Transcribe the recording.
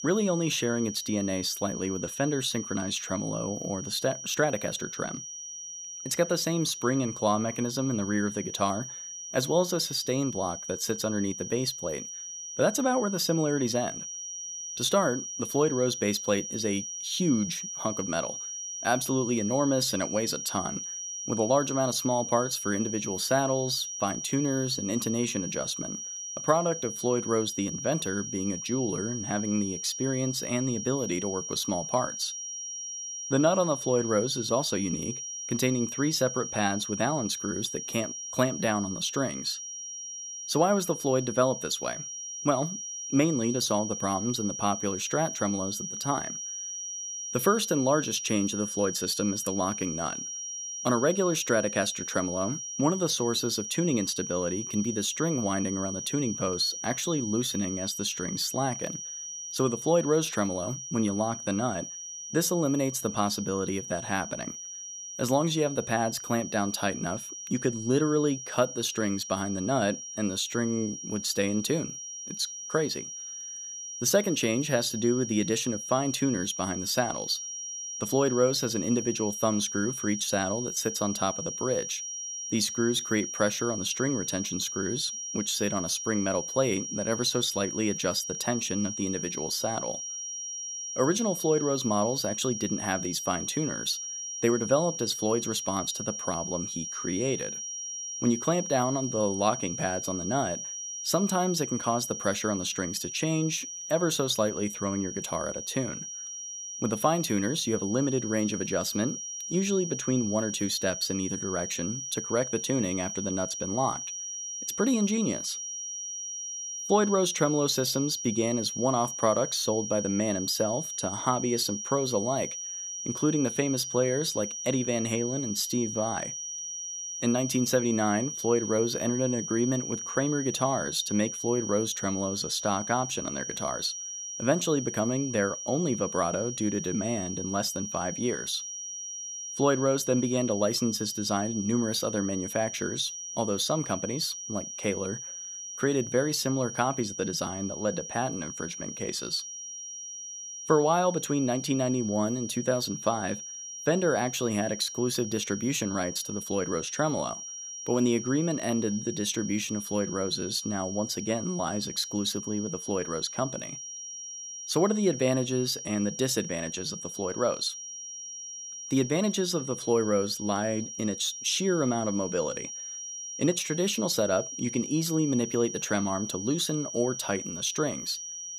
really only sharing its DNA slightly with the Fender Synchronized Tremolo or the St- Stratocaster Trem. It's got the same spring and claw mechanism in the rear of the guitar. As well as a sustain block that sits underneath the base plate, but that's about where the similarities end. To start, the Floyd Rose base plate is a huge hunk of metal, absolutely enormous and it weighs a ton, with a large amount of small parts for individual saddles, fine tuners, and intonation adjustment, a product of Floyd Rose the inventor being a jeweler and having the experience and the ability to work with small parts. The nut on the Floyd Rose is also unique. Containing three separate pads with Allen screws that can't clamp down on the strings. So, why was the Floyd developed this way? Well, mainly to solve the problems in the popular Strat tremolos at the time. The first and largest change of the Floyd system is the locking nut. On a regular Stratocaster tremolo, one of the sources of tuning instability can be the string winding around the tuning posts actually loosening as the strings slacken. So, with the Floyd Rose tremolo, when you lock the nut, this eliminates the possibility of that happening. As long as you have the pads clamped down tight enough, you could literally cut the strings behind the nut and the string would stay in tune. It's crazy. The second change has to do with the addition of fine tuners behind the saddles. The Floyd Rose has an individual thumb screw for each saddle that sits on top of the bridge. These screws create pressure on the string retention screws, which sit on a spring metal plate that ever so slightly adjusts the tension of the individual saddle. Original Floyd Rose models actually didn't have these fine tuners. They were developed as Floyd's response to the problem he created. When you clamp down on the locking pads on the nut, sometimes it can cause the pressure on the strings to change, ever so slightly, throwing your guitar out of tune. With the fine tuners, you have a limited range of adjustment, usually between one or two steps in either direction, to correct the tuning after the nut's been locked. It's pretty ingenious. Floyd Rose Tremolo Systems began as one off products sold by the man himself to hobbyists and pros alike. Including the famous players like Eddie Van Halen and Steve Vai. In 1979, Floyd Rose entered an agreement with Kramer Guitars to make Floyd Rose Tremolos a stock option on their guitars, eventually becoming their only vibrato due to demand in less than five years. Floyd Rose then began to license his design to numerous other manufacturers, although some companies, like Kaler, created very similar copies of the design that led to patent infringement cases. For a while between 1991 and 2005, Fender actually had exclusive distribution rights to the Floyd Rose Tremolo. But when the agreement ended, the distribution of Floyd Roses now once again lies exclusively with the Floyd Rose Company. So, what are the advantages and the disadvantages of the Floyd Rose? The advantages of the Floyd Rose lie in its sheer amount of mobility. In its traditional setup, you can easily manipulate the trem arm to loosen or tighten the strings.